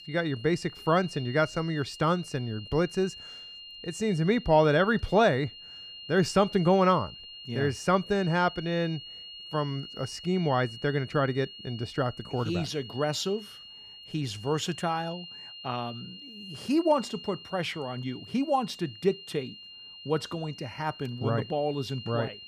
you got your basic fronts and you got some of your stunts and your blitzes. It seems to me, Paul, that every play there's something going on, yeah. there's something happening from a scheme wise that they're going to try to get and distract the quarterback. He's aggressive, he's versatile. Um, he wants to put pressure on you, he wants to dictate what's going to happen when right. the ball is in play, right?